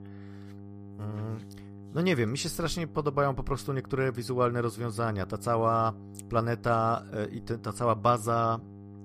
No nie wiem, mi się strasznie podobają po prostu niektóre wizualne rozwiązania. Ta cała planeta i ta cała baza,